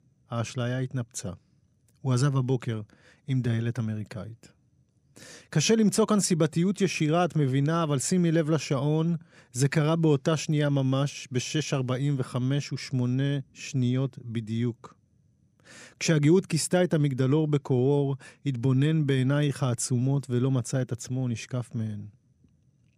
האשליה התנפצה. הוא עזב הבוקר. עם דיילת אמריקאית. קשה למצוא כאן סיבתיות ישירה, את מבינה, אבל שימי לב לשעון, זה קרה באותה שנייה ממש, ב-6.45 ו-8 שניות בדיוק. כשהגאות כיסתה את המגדלור בקורור, התבונן בעינייך העצומות ולא מצא את עצמו, נשקף מהן.